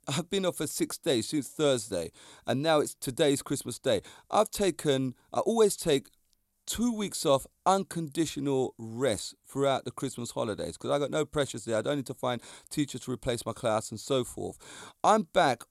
I've been off for six days since Thursday, and now it's today's Christmas Day. I've taken, I always take two weeks off unconditional rest throughout the Christmas holidays because I got no pressures there. I don't need to find teachers to replace my class and so forth. I'm back